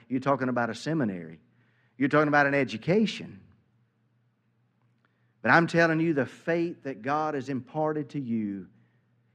You're talking about a seminary. You're talking about an education. But I'm telling you, the faith that God has imparted to you